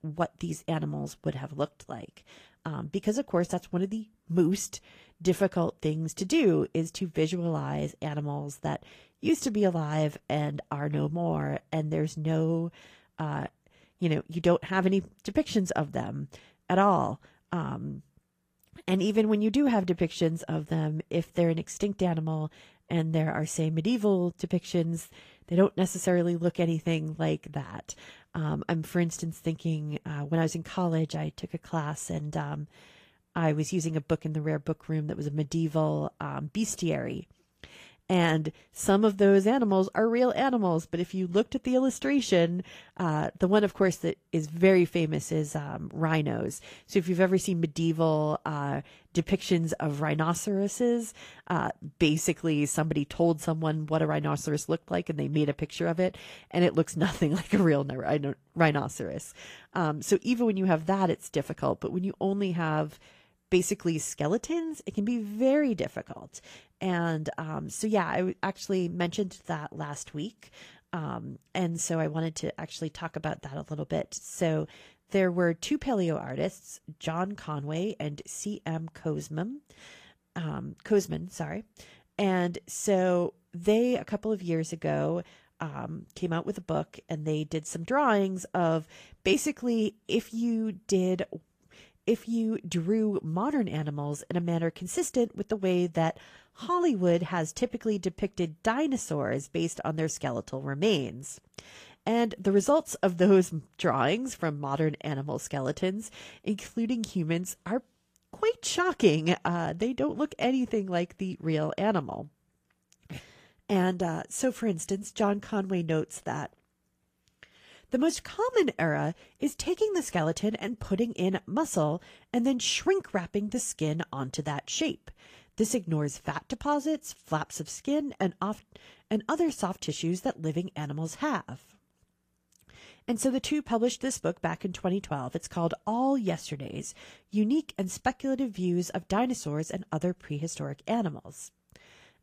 what these animals would have looked like. Um, because, of course, that's one of the most difficult things to do is to visualize animals that used to be alive and are no more. And there's no, uh, you know, you don't have any depictions of them at all. Um, and even when you do have depictions of them, if they're an extinct animal, and there are, say, medieval depictions, they don't necessarily look anything like that. Um, I'm, for instance, thinking uh, when I was in college, I took a class and um, I was using a book in the rare book room that was a medieval um, bestiary. And some of those animals are real animals. But if you looked at the illustration, uh, the one, of course, that is very famous is um, rhinos. So if you've ever seen medieval uh, depictions of rhinoceroses, uh, basically somebody told someone what a rhinoceros looked like and they made a picture of it, and it looks nothing like a real rhino- rhinoceros. Um, so even when you have that, it's difficult. But when you only have Basically, skeletons. It can be very difficult, and um, so yeah, I actually mentioned that last week, um, and so I wanted to actually talk about that a little bit. So, there were two paleo artists, John Conway and C. M. Kosman. Um, Kosman, sorry. And so they, a couple of years ago, um, came out with a book, and they did some drawings of basically if you did. If you drew modern animals in a manner consistent with the way that Hollywood has typically depicted dinosaurs based on their skeletal remains. And the results of those drawings from modern animal skeletons, including humans, are quite shocking. Uh, they don't look anything like the real animal. And uh, so, for instance, John Conway notes that. The most common error is taking the skeleton and putting in muscle and then shrink wrapping the skin onto that shape. This ignores fat deposits, flaps of skin, and, off- and other soft tissues that living animals have. And so the two published this book back in 2012. It's called All Yesterdays Unique and Speculative Views of Dinosaurs and Other Prehistoric Animals.